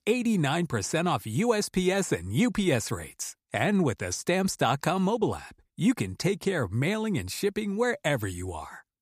89% off USPS and UPS rates and with the Stamps.com mobile app. You can take care of mailing and shipping wherever you are.